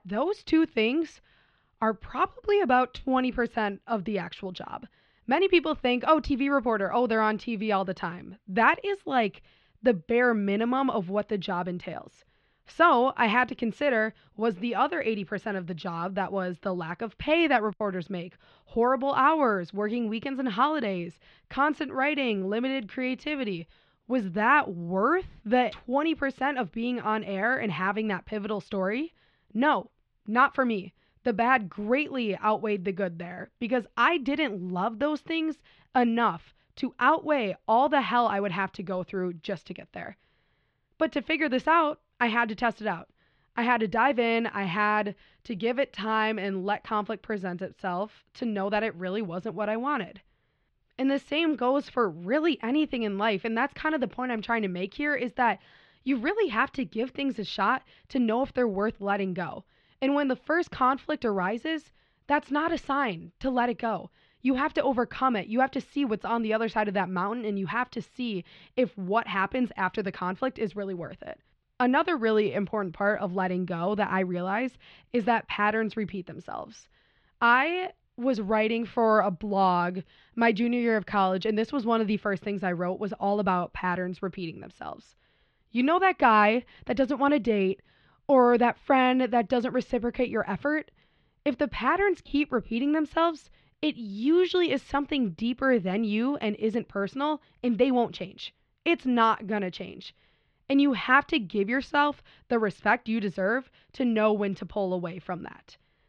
those two things are probably about 20% of the actual job. Many people think, "Oh, TV reporter, oh, they're on TV all the time." That is like the bare minimum of what the job entails. So, I had to consider was the other 80% of the job that was the lack of pay that reporters make, horrible hours working weekends and holidays, constant writing, limited creativity. Was that worth the 20% of being on air and having that pivotal story? No, not for me the bad greatly outweighed the good there because i didn't love those things enough to outweigh all the hell i would have to go through just to get there but to figure this out i had to test it out i had to dive in i had to give it time and let conflict present itself to know that it really wasn't what i wanted and the same goes for really anything in life and that's kind of the point i'm trying to make here is that you really have to give things a shot to know if they're worth letting go and when the first conflict arises, that's not a sign to let it go. You have to overcome it. You have to see what's on the other side of that mountain and you have to see if what happens after the conflict is really worth it. Another really important part of letting go that I realize is that patterns repeat themselves. I was writing for a blog my junior year of college and this was one of the first things I wrote was all about patterns repeating themselves. You know that guy that doesn't want to date? Or that friend that doesn't reciprocate your effort, if the patterns keep repeating themselves, it usually is something deeper than you and isn't personal, and they won't change. It's not gonna change. And you have to give yourself the respect you deserve to know when to pull away from that.